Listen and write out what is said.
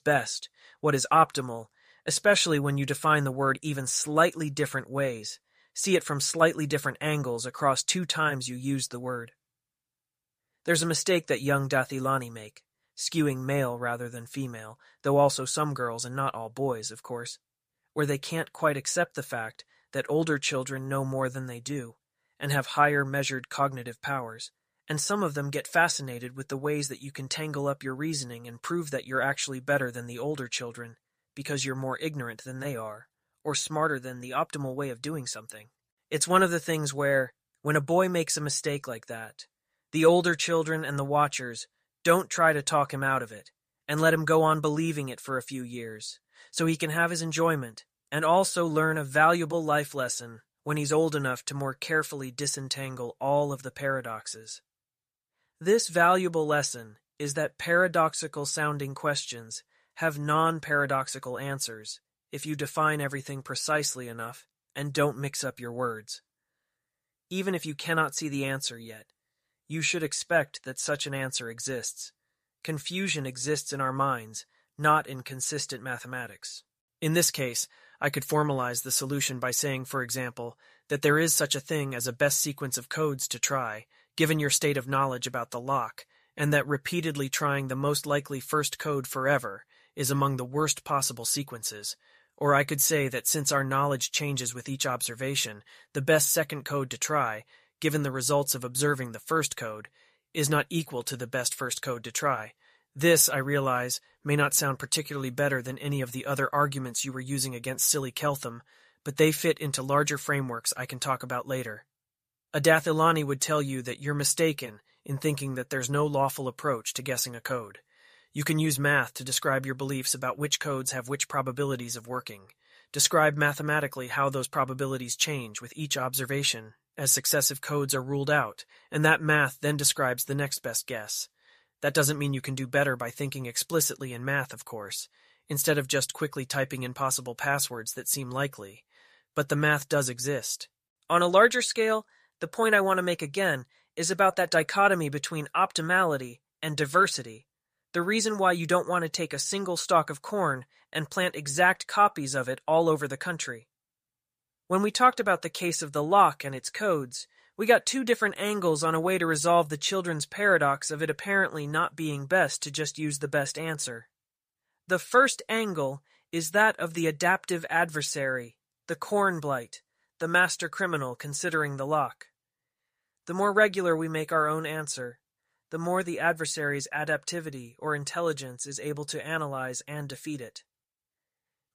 best, what is optimal, especially when you define the word even slightly different ways, see it from slightly different angles across two times you use the word. There's a mistake that young Dathilani make, skewing male rather than female, though also some girls and not all boys, of course, where they can't quite accept the fact that older children know more than they do and have higher measured cognitive powers. And some of them get fascinated with the ways that you can tangle up your reasoning and prove that you're actually better than the older children because you're more ignorant than they are or smarter than the optimal way of doing something. It's one of the things where, when a boy makes a mistake like that, the older children and the watchers don't try to talk him out of it and let him go on believing it for a few years so he can have his enjoyment and also learn a valuable life lesson when he's old enough to more carefully disentangle all of the paradoxes. This valuable lesson is that paradoxical sounding questions have non paradoxical answers if you define everything precisely enough and don't mix up your words. Even if you cannot see the answer yet, you should expect that such an answer exists. Confusion exists in our minds, not in consistent mathematics. In this case, I could formalize the solution by saying, for example, that there is such a thing as a best sequence of codes to try, given your state of knowledge about the lock, and that repeatedly trying the most likely first code forever is among the worst possible sequences. Or I could say that since our knowledge changes with each observation, the best second code to try. Given the results of observing the first code, is not equal to the best first code to try. This I realize may not sound particularly better than any of the other arguments you were using against Silly Keltham, but they fit into larger frameworks I can talk about later. A would tell you that you're mistaken in thinking that there's no lawful approach to guessing a code. You can use math to describe your beliefs about which codes have which probabilities of working. Describe mathematically how those probabilities change with each observation. As successive codes are ruled out, and that math then describes the next best guess. That doesn't mean you can do better by thinking explicitly in math, of course, instead of just quickly typing in possible passwords that seem likely, but the math does exist. On a larger scale, the point I want to make again is about that dichotomy between optimality and diversity. The reason why you don't want to take a single stalk of corn and plant exact copies of it all over the country. When we talked about the case of the lock and its codes, we got two different angles on a way to resolve the children's paradox of it apparently not being best to just use the best answer. The first angle is that of the adaptive adversary, the corn blight, the master criminal considering the lock. The more regular we make our own answer, the more the adversary's adaptivity or intelligence is able to analyze and defeat it.